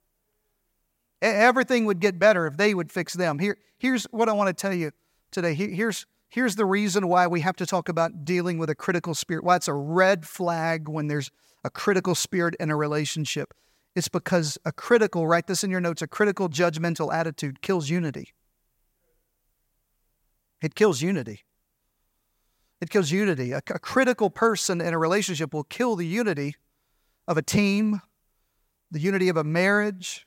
Everything would get better if they would fix them. Here, here's what I want to tell you today. Here's, here's the reason why we have to talk about dealing with a critical spirit. Why it's a red flag when there's a critical spirit in a relationship. It's because a critical write this in your notes, a critical judgmental attitude kills unity. It kills unity, it kills unity. A, a critical person in a relationship will kill the unity of a team, the unity of a marriage,